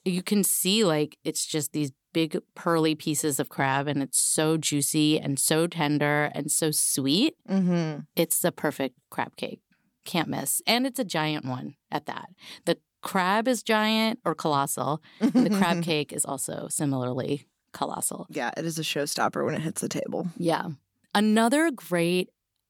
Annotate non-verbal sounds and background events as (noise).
you can see like it's just these big pearly pieces of crab and it's so juicy and so tender and so sweet mm-hmm. it's the perfect crab cake can't miss and it's a giant one at that the Crab is giant or colossal. And the (laughs) crab cake is also similarly colossal. Yeah, it is a showstopper when it hits the table. Yeah. Another great